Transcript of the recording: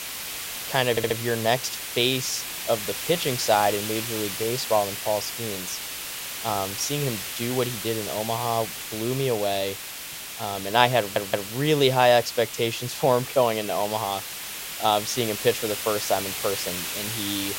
kind of your next face of the pitching side in Major League Baseball than Paul Skeens. Um, seeing him do what he did in Omaha blew me away. Um, and I had really high expectations for him going into Omaha, uh, seeing him pitch for the first time in person. And he,